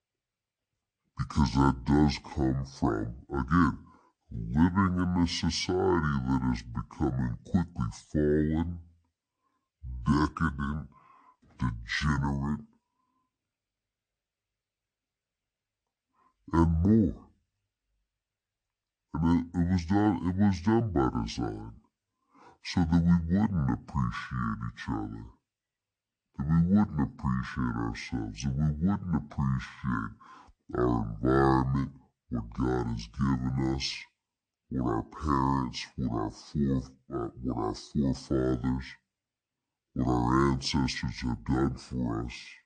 because that does come from again living in a society that is becoming quickly fallen decadent degenerate and more and it, it was done it was done by design so that we wouldn't appreciate each other that we wouldn't appreciate ourselves that we wouldn't appreciate our environment what god has given us what our parents what our foref- what our forefathers what our ancestors have done for us